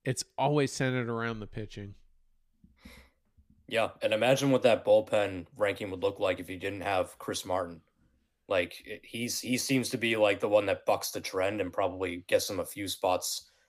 it's always centered around the pitching. Yeah, and imagine what that bullpen ranking would look like if you didn't have Chris Martin. Like he's he seems to be like the one that bucks the trend and probably gets him a few spots